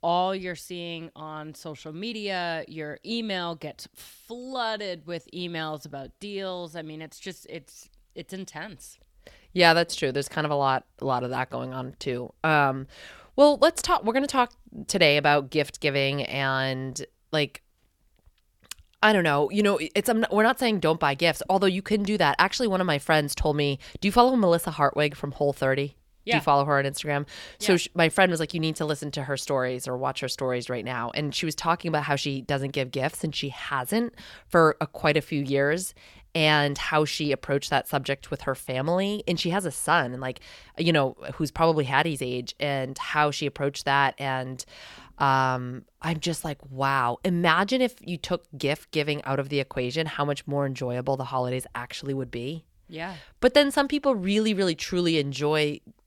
all you're seeing on social media your email gets flooded with emails about deals I mean it's just it's it's intense Yeah, that's true. There's kind of a lot, a lot of that going on too. Um, Well, let's talk. We're going to talk today about gift giving and like, I don't know. You know, it's um, we're not saying don't buy gifts, although you can do that. Actually, one of my friends told me, "Do you follow Melissa Hartwig from Whole Thirty? Do you follow her on Instagram?" So my friend was like, "You need to listen to her stories or watch her stories right now." And she was talking about how she doesn't give gifts and she hasn't for quite a few years. And how she approached that subject with her family, and she has a son, and like, you know, who's probably Hattie's age, and how she approached that, and um, I'm just like, wow! Imagine if you took gift giving out of the equation, how much more enjoyable the holidays actually would be. Yeah. But then some people really, really, truly enjoy